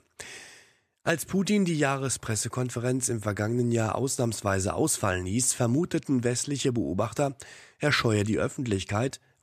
Als Putin die Jahrespressekonferenz im vergangenen Jahr ausnahmsweise ausfallen ließ, vermuteten westliche Beobachter, er scheue die Öffentlichkeit,